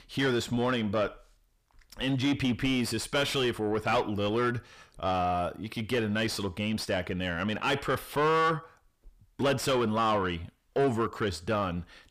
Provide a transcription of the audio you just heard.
here this morning, but. And GPPs, especially if we're without Lillard, uh, you could get a nice little game stack in there. I mean, I prefer Bledsoe and Lowry over Chris Dunn